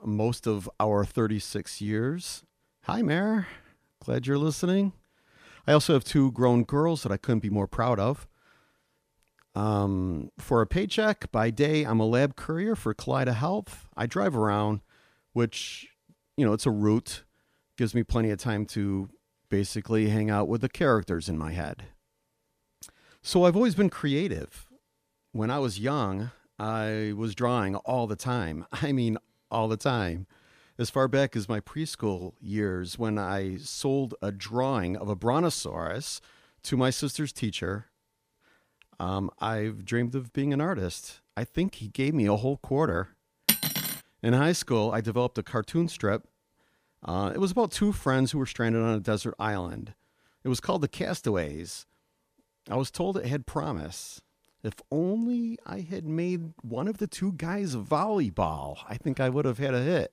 most of our 36 years hi mayor glad you're listening i also have two grown girls that i couldn't be more proud of um, for a paycheck by day i'm a lab courier for kaleida health i drive around which you know it's a route gives me plenty of time to basically hang out with the characters in my head so, I've always been creative. When I was young, I was drawing all the time. I mean, all the time. As far back as my preschool years, when I sold a drawing of a brontosaurus to my sister's teacher, um, I've dreamed of being an artist. I think he gave me a whole quarter. In high school, I developed a cartoon strip. Uh, it was about two friends who were stranded on a desert island, it was called The Castaways i was told it had promise if only i had made one of the two guys volleyball i think i would have had a hit